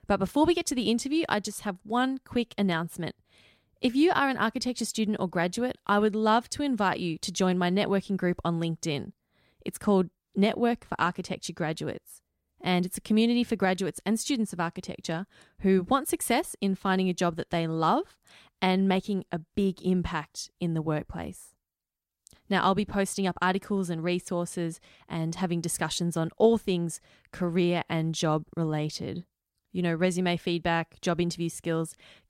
But before we get to the interview, I just have one quick announcement. If you are an architecture student or graduate, I would love to invite you to join my networking group on LinkedIn. It's called Network for Architecture Graduates and it's a community for graduates and students of architecture who want success in finding a job that they love and making a big impact in the workplace. Now I'll be posting up articles and resources and having discussions on all things career and job related. You know resume feedback, job interview skills,